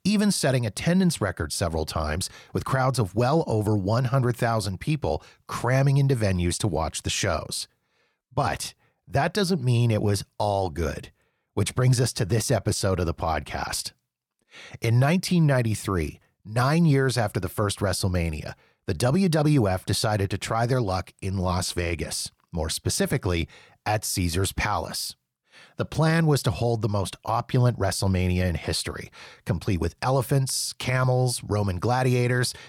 even setting attendance records several times with crowds of well over 100,000 people cramming into venues to watch the shows. But that doesn't mean it was all good, which brings us to this episode of the podcast. In 1993, Nine years after the first WrestleMania, the WWF decided to try their luck in Las Vegas, more specifically at Caesar's Palace. The plan was to hold the most opulent WrestleMania in history, complete with elephants, camels, Roman gladiators,